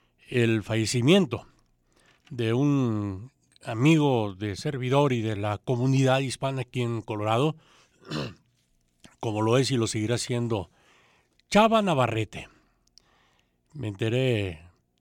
el fallecimiento de un amigo de servidor y de la comunidad hispana aquí en Colorado, como lo es y lo seguirá siendo Chava Navarrete. Me enteré